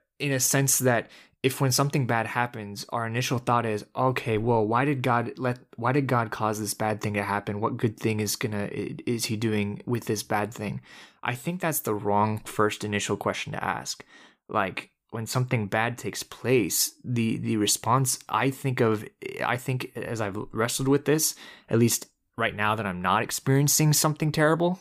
in a sense that if when something bad happens our initial thought is okay well why did god let why did god cause this bad thing to happen what good thing is gonna is he doing with this bad thing i think that's the wrong first initial question to ask like when something bad takes place the the response i think of i think as i've wrestled with this at least right now that i'm not experiencing something terrible